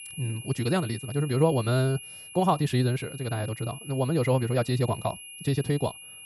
嗯，我举个这样的例子吧，就是比如说我们工号第十一人实，这个大家都知道。那我们有时候比如说要接一些广告，接一些推广。